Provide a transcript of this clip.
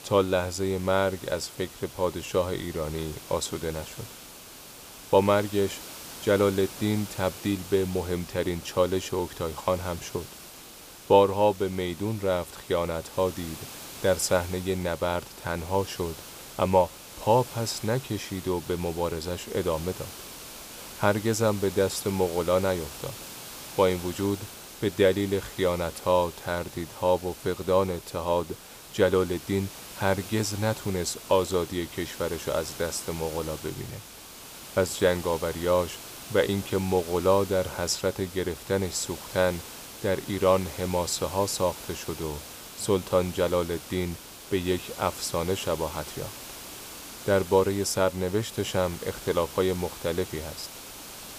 تا لحظه مرگ از فکر پادشاه ایرانی آسوده نشد. با مرگش جلال الدین تبدیل به مهمترین چالش اکتای خان هم شد. بارها به میدون رفت خیانتها دید در صحنه نبرد تنها شد اما پا پس نکشید و به مبارزش ادامه داد. هرگز هم به دست مغولا نیفتاد با این وجود به دلیل خیانتها، تردیدها و فقدان اتحاد جلال الدین هرگز نتونست آزادی کشورش را از دست مغولا ببینه از جنگاوریاش و اینکه مغولا در حسرت گرفتنش سوختن در ایران حماسه ها ساخته شد و سلطان جلال الدین به یک افسانه شباهت یافت درباره سرنوشتشم اختلافهای مختلفی هست.